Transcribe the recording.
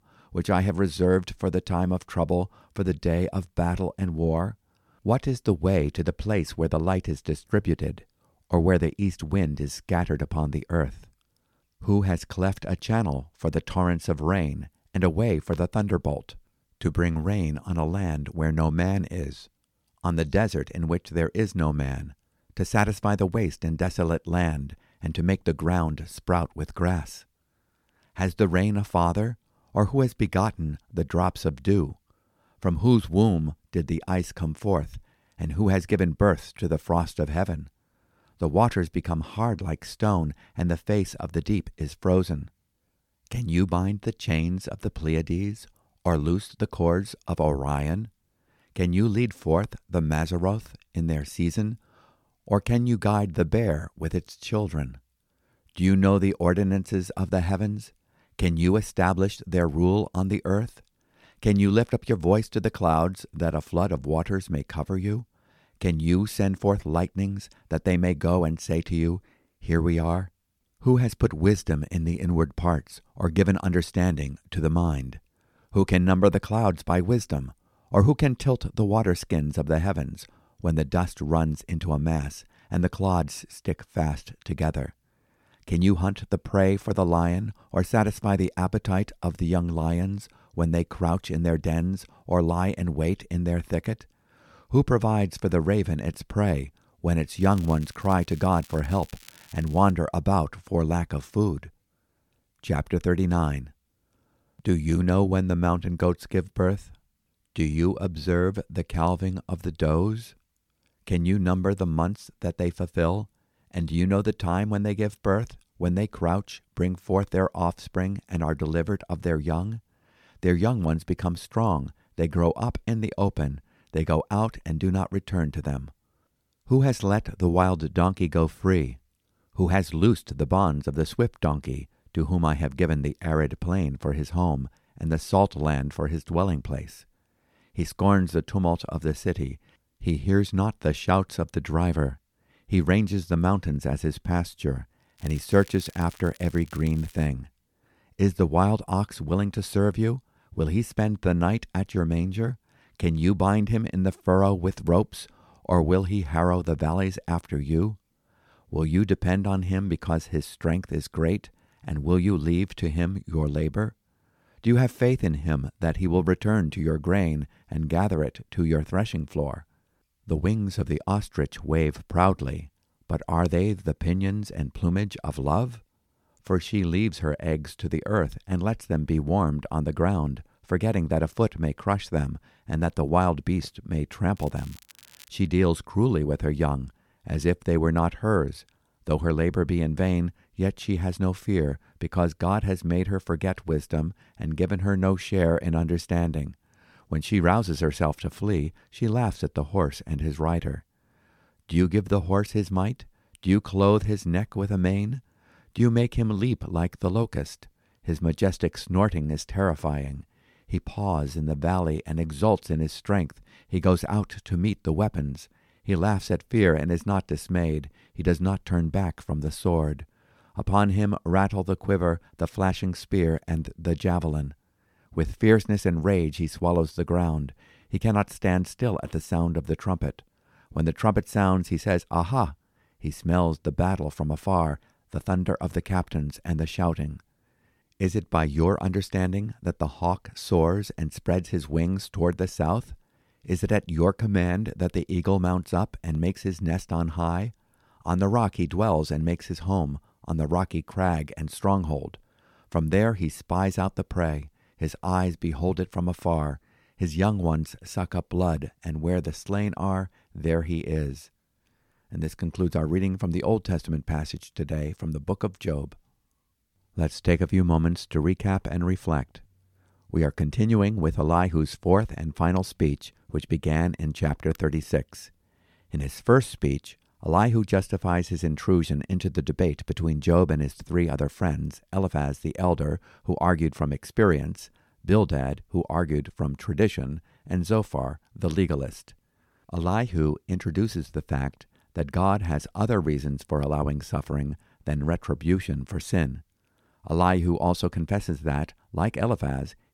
which I have reserved for the time of trouble, for the day of battle and war? What is the way to the place where the light is distributed, or where the east wind is scattered upon the earth? Who has cleft a channel for the torrents of rain, and a way for the thunderbolt, to bring rain on a land where no man is? On the desert in which there is no man, to satisfy the waste and desolate land, and to make the ground sprout with grass. Has the rain a father, or who has begotten the drops of dew? From whose womb did the ice come forth, and who has given birth to the frost of heaven? The waters become hard like stone, and the face of the deep is frozen. Can you bind the chains of the Pleiades, or loose the cords of Orion? Can you lead forth the Mazaroth in their season? Or can you guide the bear with its children? Do you know the ordinances of the heavens? Can you establish their rule on the earth? Can you lift up your voice to the clouds that a flood of waters may cover you? Can you send forth lightnings that they may go and say to you, Here we are? Who has put wisdom in the inward parts or given understanding to the mind? Who can number the clouds by wisdom? Or who can tilt the water-skins of the heavens when the dust runs into a mass and the clods stick fast together? Can you hunt the prey for the lion or satisfy the appetite of the young lions when they crouch in their dens or lie and wait in their thicket? Who provides for the raven its prey when its young ones cry to God for help and wander about for lack of food? chapter thirty nine Do you know when the mountain goats give birth? Do you observe the calving of the does? Can you number the months that they fulfil? And do you know the time when they give birth, when they crouch, bring forth their offspring, and are delivered of their young? Their young ones become strong, they grow up in the open, they go out and do not return to them. Who has let the wild donkey go free? Who has loosed the bonds of the swift donkey, to whom I have given the arid plain for his home, and the salt land for his dwelling place? He scorns the tumult of the city. He hears not the shouts of the driver. He ranges the mountains as his pasture, and he searches after every green thing. Is the wild ox willing to serve you? Will he spend the night at your manger? Can you bind him in the furrow with ropes, or will he harrow the valleys after you? Will you depend on him because his strength is great, and will you leave to him your labor? Do you have faith in him that he will return to your grain and gather it to your threshing floor? The wings of the ostrich wave proudly, but are they the pinions and plumage of love? For she leaves her eggs to the earth and lets them be warmed on the ground, forgetting that a foot may crush them and that the wild beast may trample them. She deals cruelly with her young, as if they were not hers. Though her labor be in vain, yet she has no fear. Because God has made her forget wisdom and given her no share in understanding. When she rouses herself to flee, she laughs at the horse and his rider. Do you give the horse his might? Do you clothe his neck with a mane? Do you make him leap like the locust? His majestic snorting is terrifying. He paws in the valley and exults in his strength. He goes out to meet the weapons. He laughs at fear and is not dismayed. He does not turn back from the sword. Upon him rattle the quiver, the flashing spear, and the javelin. With fierceness and rage he swallows the ground; he cannot stand still at the sound of the trumpet. When the trumpet sounds he says, Aha! he smells the battle from afar, the thunder of the captains, and the shouting. Is it by your understanding that the hawk soars and spreads his wings toward the south? Is it at your command that the eagle mounts up and makes his nest on high? On the rock he dwells and makes his home on the rocky crag and stronghold from there he spies out the prey his eyes behold it from afar his young ones suck up blood and where the slain are there he is and this concludes our reading from the old testament passage today from the book of job let's take a few moments to recap and reflect we are continuing with elihu's fourth and final speech which began in chapter 36 in his first speech Elihu justifies his intrusion into the debate between Job and his three other friends, Eliphaz the Elder, who argued from experience, Bildad, who argued from tradition, and Zophar, the legalist. Elihu introduces the fact that God has other reasons for allowing suffering than retribution for sin. Elihu also confesses that, like Eliphaz,